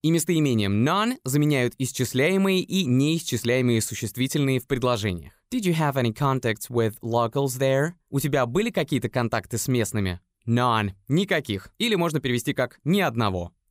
И местоимением none заменяют исчисляемые и неисчисляемые существительные в предложениях. Did you have any contacts with locals there? У тебя были какие-то контакты с местными? None. Никаких. Или можно перевести как ни одного.